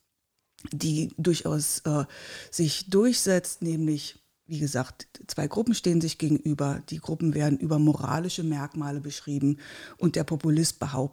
die durchaus äh, sich durchsetzt, nämlich, wie gesagt, zwei Gruppen stehen sich gegenüber, die Gruppen werden über moralische Merkmale beschrieben und der Populist